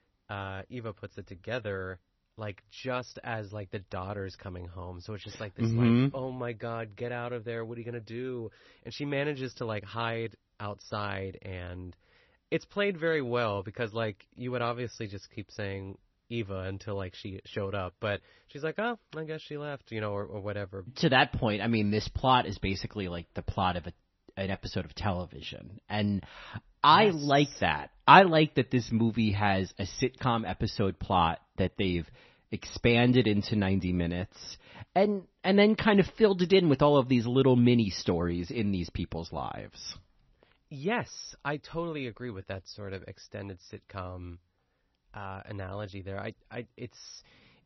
uh, eva puts it together like just as like the daughters coming home so it's just like this mm-hmm. like oh my god get out of there what are you gonna do and she manages to like hide outside and it's played very well because like you would obviously just keep saying Eva until like she showed up but she's like oh I guess she left you know or, or whatever to that point I mean this plot is basically like the plot of a, an episode of television and I yes. like that I like that this movie has a sitcom episode plot that they've expanded into 90 minutes and and then kind of filled it in with all of these little mini stories in these people's lives yes I totally agree with that sort of extended sitcom uh, analogy there I, I it's